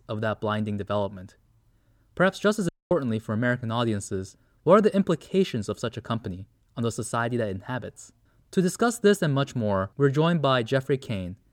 of that blinding development? Perhaps just as importantly for American audiences, what are the implications of such a company on the society that it inhabits? To discuss this and much more, we're joined by Jeffrey Kane,